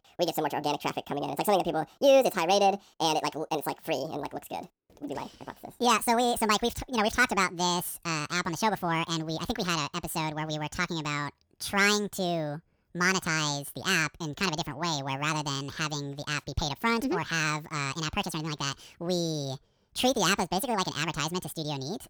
we get so much organic traffic coming in. It's like something that people use, it's high rated and it like and it's like free and like looks good. It would be my hypothesis. Yeah, so we so Mike we've t- you know we've talked about this uh, app on the show before and we I think we had an episode where we were talking about trying to, Monetize the app in kind of a different way where rather than having the app be paid up front mm-hmm. or have an uh, app purchase or anything like that, we treat the app as basically like an advertisement to Studio Neat